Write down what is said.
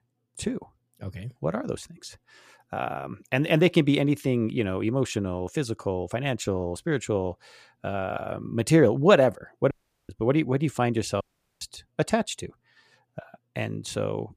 to. Okay, what are those things? Um, and and they can be anything you know—emotional, physical, financial, spiritual, uh, material, whatever, whatever is. But what do you, what do you find yourself just attached to? Uh, and so